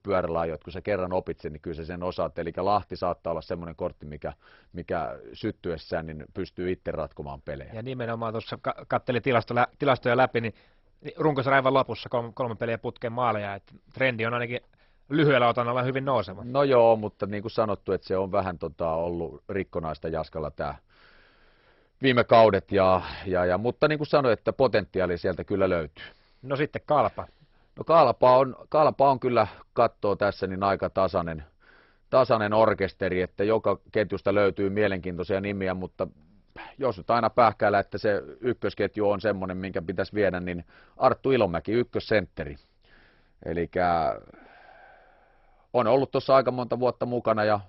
pyörälaajot, kun sä kerran opit sen, niin kyllä se sen osaat. Eli Lahti saattaa olla semmoinen kortti, mikä, mikä syttyessään niin pystyy itse ratkomaan pelejä. Ja nimenomaan tuossa katselin tilasto lä- tilastoja läpi, niin runkosraivan lopussa kolme, kolme peliä putkeen maaleja, että trendi on ainakin... Lyhyellä otan hyvin nousema. No joo, mutta niin kuin sanottu, että se on vähän tota, ollut rikkonaista jaskalla tämä viime kaudet. Ja, ja, ja mutta niin kuin sanoin, että potentiaali sieltä kyllä löytyy. No sitten Kaalapa. No Kaalapa on, Kaalapa on kyllä, kattoo tässä, niin aika tasainen, tasainen orkesteri, että joka ketjusta löytyy mielenkiintoisia nimiä, mutta jos nyt aina pähkälä, että se ykkösketju on semmoinen, minkä pitäisi viedä, niin Arttu Ilomäki, ykkössentteri. Eli on ollut tuossa aika monta vuotta mukana, ja